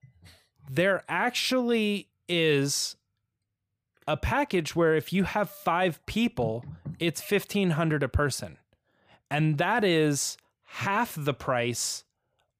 there actually is a package where if you have five people it's 1500 a person and that is half the price